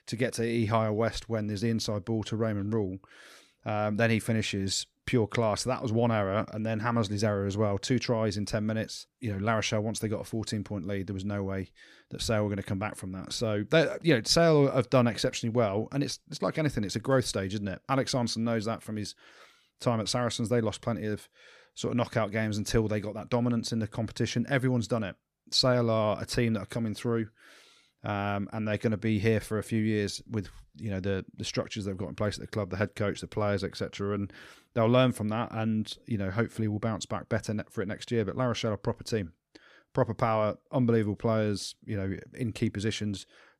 to get to E. Higher West when there's the inside ball to Roman Rule. Um, then he finishes pure class. So that was one error. And then Hammersley's error as well two tries in 10 minutes. You know, Larry once they got a 14 point lead, there was no way that Sale were going to come back from that. So, they, you know, Sale have done exceptionally well. And it's it's like anything, it's a growth stage, isn't it? Alex Anson knows that from his time at Saracens. They lost plenty of sort of knockout games until they got that dominance in the competition everyone's done it sale are a team that are coming through um and they're going to be here for a few years with you know the the structures they've got in place at the club the head coach the players etc and they'll learn from that and you know hopefully we'll bounce back better net for it next year but lara a proper team proper power unbelievable players you know in key positions